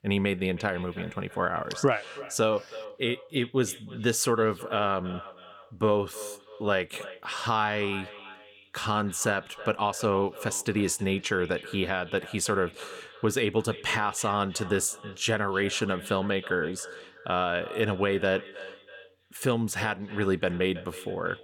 And he made the entire movie in 24 hours. Right. So it, it was this sort of um, both like high concept but also fastidious nature that he had that he sort of was able to pass on to this generation of filmmakers uh in a way that films hadn't really been made before